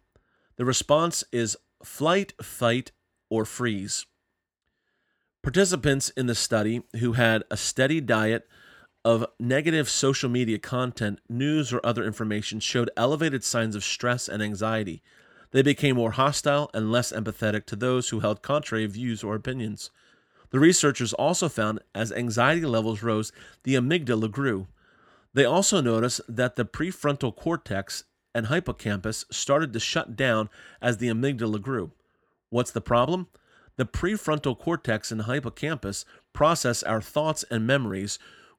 The response is flight, fight, or freeze. Participants in the study who had a steady diet of negative social media content news or other information showed elevated signs of stress and anxiety they became more hostile and less empathetic to those who held contrary views or opinions the researchers also found as anxiety levels rose the amygdala grew they also noticed that the prefrontal cortex and hippocampus started to shut down as the amygdala grew what's the problem the prefrontal cortex and hippocampus process our thoughts and memories